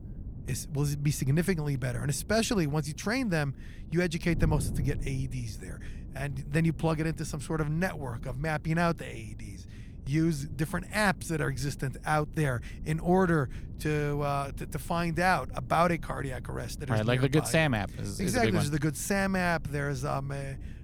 is will be significantly better, and especially once you train them, you educate them also to get AEDs there, and then you plug it into some sort of network of mapping out the AEDs. Use different apps that are existent out there in order to uh, to, to find out about a cardiac arrest, that is right, Like the good Sam app, is, exactly. Is there's the good Sam app, there's um,